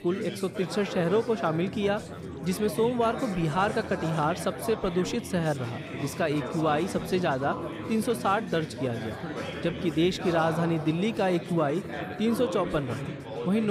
कुल एक शहरों को शामिल किया जिसमें सोमवार को बिहार का कटिहार सबसे प्रदूषित शहर रहा जिसका एक यूआई सबसे ज्यादा तीन दर्ज किया गया जबकि देश की राजधानी दिल्ली का क्यू आई तीन रहा वहीं